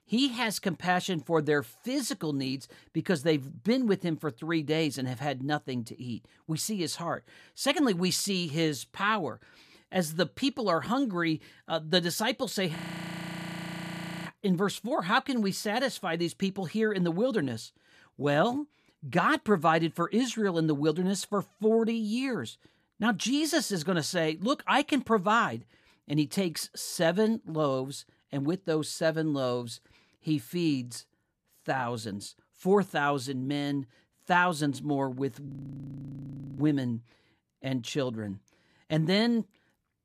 he has compassion for their physical needs because they've been with him for three days and have had nothing to eat. We see his heart. Secondly, we see his power. As the people are hungry, uh, the disciples say in verse 4, how can we satisfy these people here in the wilderness? Well, God provided for Israel in the wilderness for 40 years. Now, Jesus is going to say, Look, I can provide. And he takes seven loaves, and with those seven loaves, he feeds thousands 4,000 men, thousands more with women and children. And then,